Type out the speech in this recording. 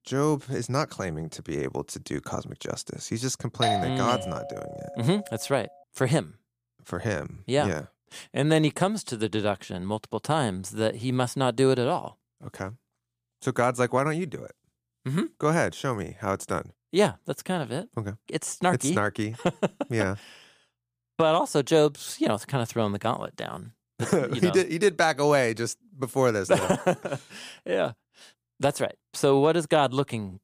Job is not claiming to be able to do cosmic justice. He's just complaining that mm. God's not doing it. Mm-hmm. That's right. For him. For him. Yeah. yeah. And then he comes to the deduction multiple times that he must not do it at all. Okay, so God's like, why don't you do it? Mm-hmm. Go ahead, show me how it's done. Yeah, that's kind of it. Okay, it's snarky. It's snarky, yeah. But also, Job's you know it's kind of throwing the gauntlet down. <You know. laughs> he did. He did back away just before this. yeah, that's right. So, what is God looking